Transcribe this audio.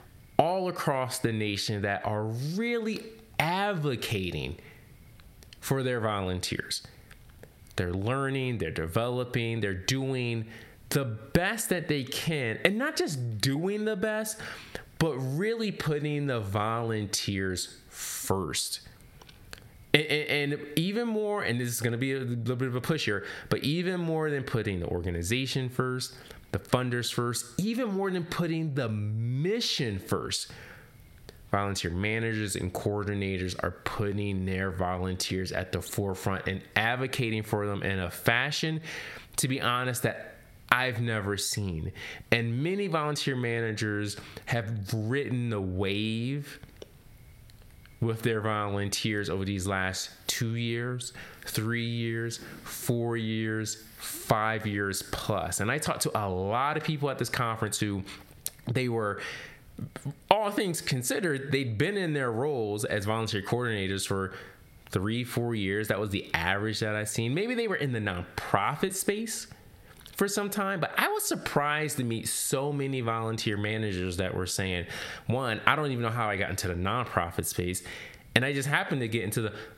All across the nation, that are really advocating for their volunteers. They're learning, they're developing, they're doing the best that they can, and not just doing the best, but really putting the volunteers first. And, and, and even more, and this is going to be a little bit of a push here, but even more than putting the organization first. The funders first, even more than putting the mission first. Volunteer managers and coordinators are putting their volunteers at the forefront and advocating for them in a fashion, to be honest, that I've never seen. And many volunteer managers have written the wave with their volunteers over these last two years, three years, four years. 5 years plus. And I talked to a lot of people at this conference who they were all things considered they'd been in their roles as volunteer coordinators for 3-4 years. That was the average that I seen. Maybe they were in the nonprofit space for some time, but I was surprised to meet so many volunteer managers that were saying, "One, I don't even know how I got into the nonprofit space and I just happened to get into the